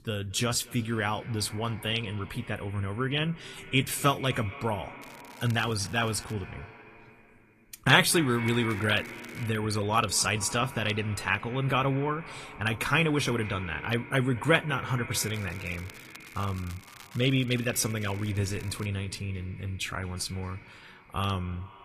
the just figure out this one thing and repeat that over and over again it felt like a brawl and that was that was cool to me I actually re- really regret there was a lot of side stuff that I didn't tackle in God of War, and I kind of wish I would have done that. I, I regret not 100 percenting that game. Um, maybe maybe that's something I'll revisit in 2019 and, and try once more. Um,